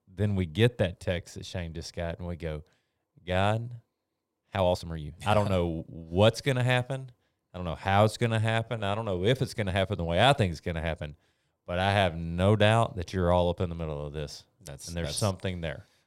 then we get that text that Shane just got, and we go. God, how awesome are you? I don't know what's going to happen. I don't know how it's going to happen. I don't know if it's going to happen the way I think it's going to happen, but I have no doubt that you're all up in the middle of this. That's and there's that's, something there.